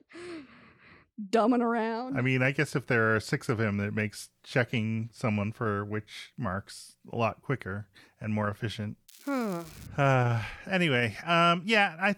dumbing around. I mean, I guess if there are six of them, that makes checking someone for which marks a lot quicker and more efficient. Huh. Uh, anyway, um, yeah, I